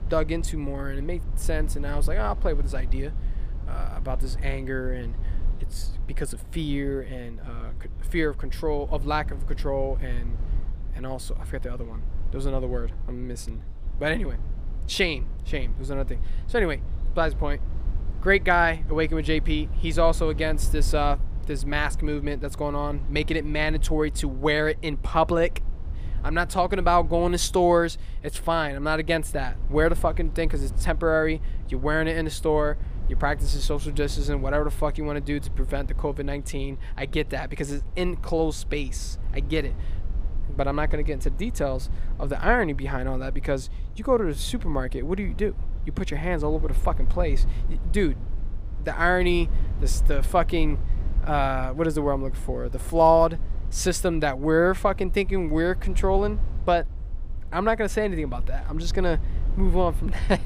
dug into more, and it made sense. And I was like, oh, I'll play with this idea uh, about this anger, and it's because of fear and uh, c- fear of control of lack of control, and and also I forgot the other one. There's another word I'm missing, but anyway, shame, shame. There's another thing. So anyway. But that's the point great guy awakening with jp he's also against this uh this mask movement that's going on making it mandatory to wear it in public i'm not talking about going to stores it's fine i'm not against that wear the fucking thing because it's temporary you're wearing it in a store you're practicing social justice and whatever the fuck you want to do to prevent the covid-19 i get that because it's in closed space i get it but I'm not going to get into the details of the irony behind all that because you go to the supermarket What do you do? You put your hands all over the fucking place, you, dude the irony this the fucking Uh, what is the word i'm looking for the flawed system that we're fucking thinking we're controlling but I'm, not going to say anything about that I'm, just gonna move on from